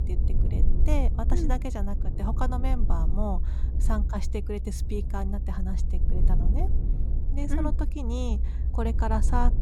て言ってくれて私だけじゃなくて他のメンバーも参加してくれてスピーカーになって話してくれたのねでその時にこれからサ